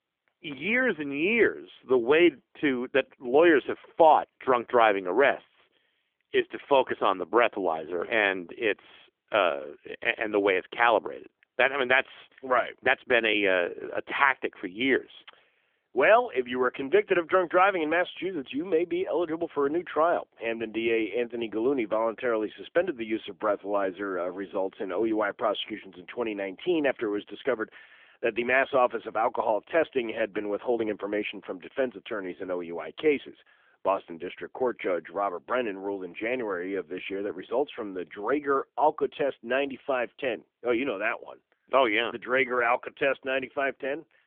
years and years, the way to, that lawyers have fought drunk driving arrests is to focus on the breathalyzer mm-hmm. and, its, uh, and the way it's calibrated. That I mean, that's right. That's been a, uh, a tactic for years. Well, if you were convicted of drunk driving in Massachusetts, you may be eligible for a new trial. Hamden D.A. Anthony Gallooney voluntarily suspended the use of breathalyzer results in OUI prosecutions in 2019 after it was discovered that the Mass Office of Alcohol Testing had been withholding information from defense attorneys in OUI cases. Boston District Court Judge Robert Brennan ruled in January of this year that results from the draeger Alcotest ninety five ten. Oh, you know that one. Oh yeah, the draeger Alcotest ninety five